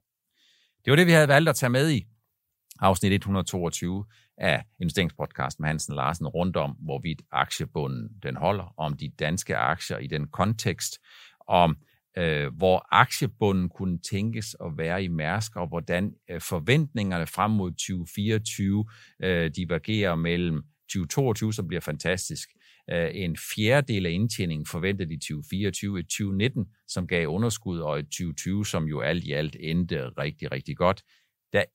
Det var det, vi havde valgt at tage med i afsnit 122 af investeringspodcasten med Hansen Larsen rundt om, hvorvidt aktiebunden den holder, om de danske aktier i den kontekst, om Uh, hvor aktiebunden kunne tænkes at være i mærsk, og hvordan uh, forventningerne frem mod 2024 uh, divergerer mellem 2022, som bliver fantastisk. Uh, en fjerdedel af indtjeningen forventede de 2024, i 2019, som gav underskud, og i 2020, som jo alt i alt endte rigtig, rigtig godt. Der